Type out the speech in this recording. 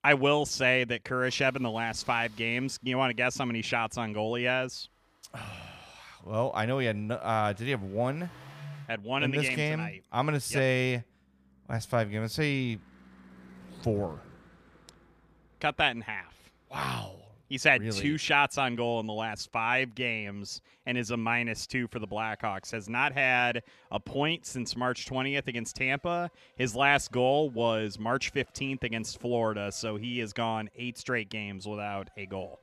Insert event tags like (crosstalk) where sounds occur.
I will say that Kuryshev in the last five games, you want to guess how many shots on goal he has? (sighs) well, I know he had, uh, did he have one? Had one in, in the this game, game tonight. I'm gonna say yep. last five games. I'm say four. Cut that in half. Wow. He's had really? two shots on goal in the last five games and is a minus two for the Blackhawks. Has not had a point since March twentieth against Tampa. His last goal was March fifteenth against Florida. So he has gone eight straight games without a goal.